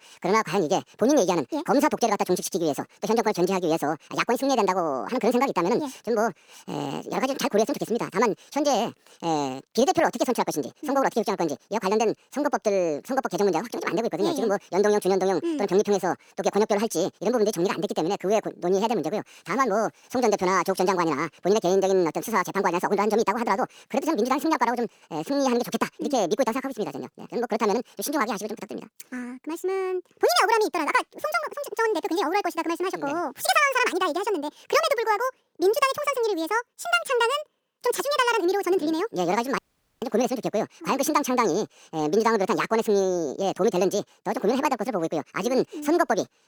그러나 과연 이게 본인 얘기하는 예. 검사 독재를 갖다 종식시키기 위해서 또현 정권을 견제하기 위해서 야권이 승리해야 된다고 하는 그런 생각이 있다면좀뭐 예. 여러 가지 좀잘 고려했으면 좋겠습니다. 다만 현재에. 비례 대표를 어떻게 선출할 것인지, 선거를 음. 어떻게 획정할 건지, 이와 관련된 선거법들, 선거법 개정 문제가 확정이 좀안 되고 있거든요. 예, 예. 지금 뭐 연동형, 준연동형 음. 또는 병립형에서 또그 권역별로 할지 이런 부분들이 정리가 안 됐기 때문에 그외에 논의해야 될 문제고요. 다만 뭐 송전 대표나 조국 전 장관이나 본인의 개인적인 어떤 수사 재판 관련해서 어그한 점이 있다고 하더라도 그래도 저는 민주당이 승리할 거라고 좀. 에, 승리하는 게 좋겠다 이렇게 음. 믿고 있다고 생각하고 있습니다 전 네. 저는 뭐 그렇다면 좀 신중하게 하시길 좀 부탁드립니다 아그 말씀은 본인의 억울함이 있더라도 아까 송정 송정 대표 굉장히 억울할 것이다 그 말씀하셨고 네. 후식에 살아온 사람 아니다 얘기하셨는데 그럼에도 불구하고 민주당의 총선 승리를 위해서 신당 창당은 좀 자중해 달라란 의미로 저는 들리네요. 예, 네, 여러 가지 좀 많이 좀 고민했으면 좋겠고요. 과연 그 신당 창당이 민주당을 비롯한 야권의 승리에 도움이 될는지 더좀 고민을 해봐야 될 것으로 보고 있고요. 아직은 선거법이